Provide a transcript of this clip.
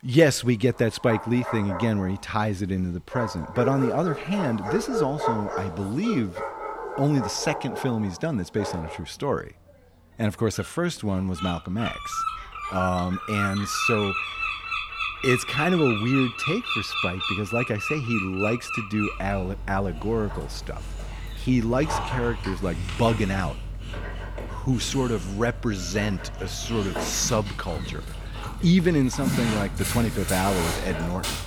yes, we get that Spike Lee thing again where he ties it into the present. But on the other hand, this is also, I believe, only the second film he's done that's based on a true story. and, of course, the first one was malcolm x. Um, and so it's kind of a weird take for spike because, like i say, he likes to do allegorical stuff. he likes characters like buggin' out who sort of represent a sort of subculture, even in something like the 25th hour with ed norton.